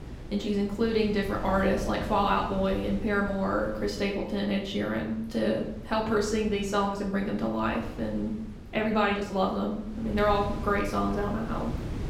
And she's including different artists like Fall Boy and Paramore, Chris Stapleton, Ed Sheeran to help her sing these songs and bring them to life. And everybody just loves them. I mean, they're all great songs. I don't know how